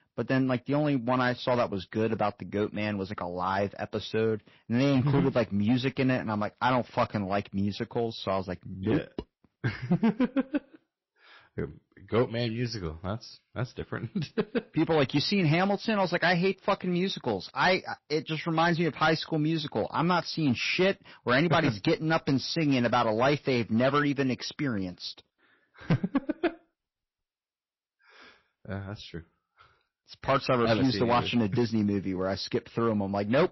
But then, like the only one I saw that was good about the Goat Man was like a live episode, and they included mm-hmm. like music in it. And I'm like, I don't fucking like musicals, so I was like, Nope. Yeah. goat Man musical? That's that's different. People are like you seen Hamilton? I was like, I hate fucking musicals. I it just reminds me of High School Musical. I'm not seeing shit where anybody's getting up and singing about a life they've never even experienced. Yeah, uh, that's true. It's parts I refuse to watch either. in a Disney movie where I skip through them. I'm like,